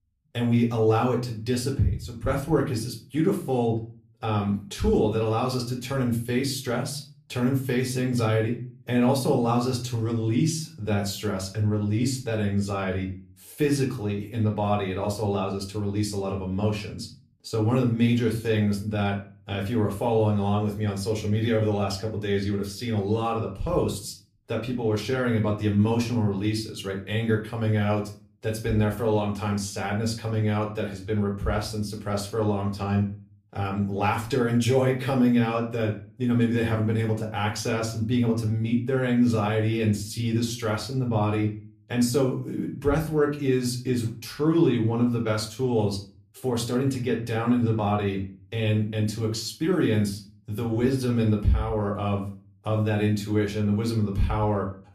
and we allow it to dissipate. So breathwork is this beautiful um, tool that allows us to turn and face stress, turn and face anxiety, and it also allows us to release that stress and release that anxiety physically in the body. It also allows us to release a lot of emotions. So one of the major things that uh, if you were following along with me on social media over the last couple of days, you would have seen a lot of the posts that people were sharing about the emotional releases, right? Anger coming out that's been there for a long time, sadness coming out that has been repressed and suppressed for a long time. Um, laughter and joy coming out that you know maybe they haven't been able to access and being able to meet their anxiety and see the stress in the body. And so breath work is is truly one of the best tools for starting to get down into the body. And, and to experience the wisdom and the power of, of that intuition, the wisdom and the power